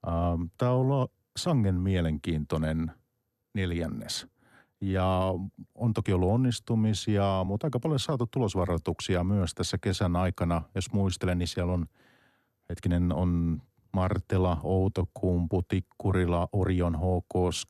tämä on sangen mielenkiintoinen neljännes. Ja on toki ollut onnistumisia, mutta aika paljon saatu tulosvaroituksia myös tässä kesän aikana. Jos muistelen, niin siellä on hetkinen, on Martela, Outokumpu, Tikkurila, Orion, HK,